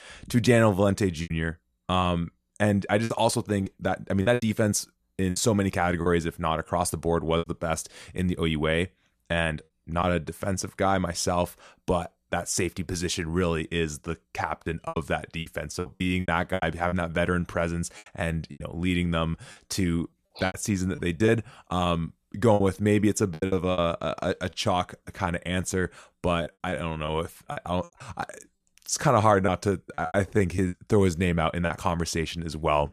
to Daniel Valente Jr. Um, and I just also think that, I mean, that defense in so many categories, if not across the board, was the best in the OUA. And not a defensive guy myself, but that safety position really is the captain of that defense. So being that guy, having that veteran presence and, you know, leading them to that season that they did, um, going with, maybe it's a bit of a, a, a chalk kind of answer, but I don't know if I, I'll, I, it's kind of hard not to, I, I think his throw his name out in that conversation as well.